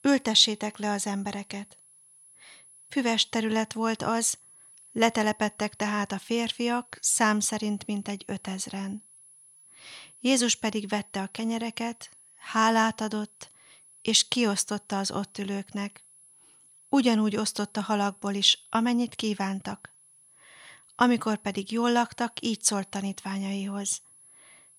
Ültessétek le az embereket. Füves terület volt az, letelepedtek tehát a férfiak, szám szerint mint egy ötezren. Jézus pedig vette a kenyereket, hálát adott, és kiosztotta az ott ülőknek. Ugyanúgy osztotta halakból is, amennyit kívántak. Amikor pedig jól laktak, így szólt tanítványaihoz.